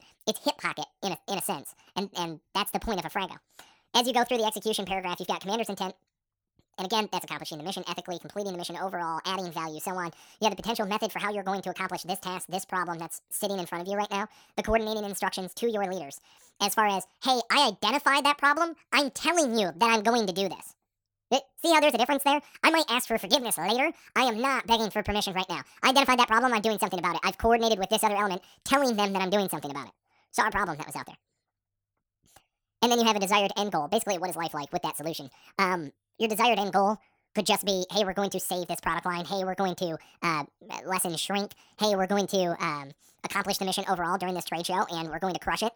it's hip pocket in a in a sense and and that's the point of a frago as you go through the execution paragraph, you've got commander's intent. And again, that's accomplishing the mission ethically, completing the mission overall, adding value, so on. You have the potential method for how you're going to accomplish this task, this problem that's sitting in front of you right now. The coordinating instructions to your leaders as far as, hey, I identified that problem. I'm telling you that I'm going to do this. It, see how there's a difference there i might ask for forgiveness later i am not begging for permission right now i identified that problem i'm doing something about it i've coordinated with this other element telling them that i'm doing something about it saw our problem that was out there and then you have a desired end goal basically what is life like with that solution um, your desired end goal could just be hey we're going to save this product line. Hey, we're going to uh lessen shrink. Hey, we're going to um accomplish the mission overall during this trade show and we're going to crush it.